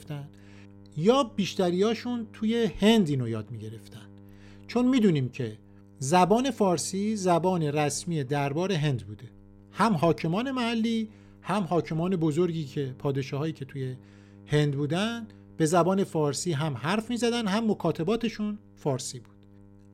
یا بیشتریاشون توی هند اینو یاد می‌گرفتن چون می‌دونیم که زبان فارسی زبان رسمی دربار هند بوده هم حاکمان محلی هم حاکمان بزرگی که پادشاهایی که توی هند بودن به زبان فارسی هم حرف می‌زدن هم مکاتباتشون فارسی بود